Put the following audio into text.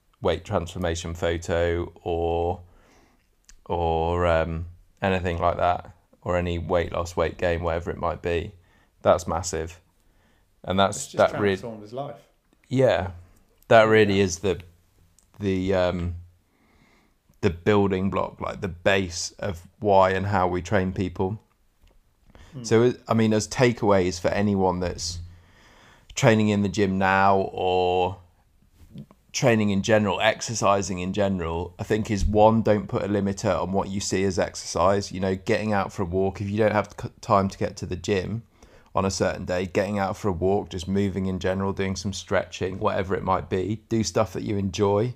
weight transformation photo or or um, anything like that or any weight loss weight gain whatever it might be. That's massive. And that's just that really' life yeah, that really yeah. is the the um the building block, like the base of why and how we train people hmm. so I mean as takeaways for anyone that's training in the gym now or training in general, exercising in general, I think is one don't put a limiter on what you see as exercise, you know getting out for a walk if you don't have time to get to the gym on a certain day getting out for a walk just moving in general doing some stretching whatever it might be do stuff that you enjoy